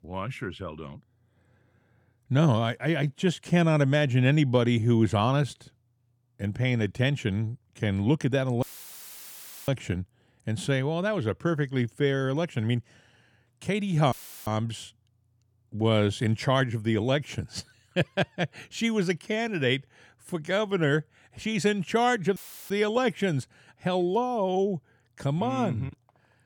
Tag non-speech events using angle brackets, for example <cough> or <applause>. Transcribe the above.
Well, I sure as hell don't. No, I I just cannot imagine anybody who is honest and paying attention can look at that election and say, "Well, that was a perfectly fair election." I mean, Katie Hobbs was in charge of the elections. <laughs> she was a candidate for governor. She's in charge of the elections. Hello. Come on. Mm-hmm.